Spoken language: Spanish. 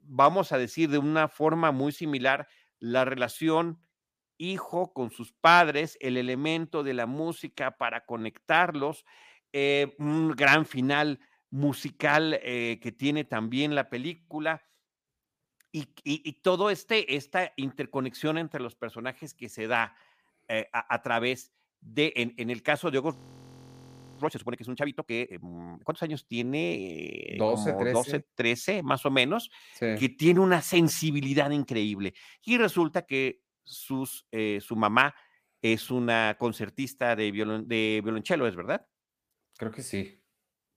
vamos a decir, de una forma muy similar, la relación hijo con sus padres, el elemento de la música para conectarlos, eh, un gran final musical eh, que tiene también la película y, y, y todo este, esta interconexión entre los personajes que se da eh, a, a través de, en, en el caso de Roche, se supone que es un chavito que, eh, ¿cuántos años tiene? Eh, 12, 13. 12, 13, más o menos, sí. que tiene una sensibilidad increíble. Y resulta que sus, eh, su mamá es una concertista de, violon, de violonchelo, ¿es verdad? Creo que sí.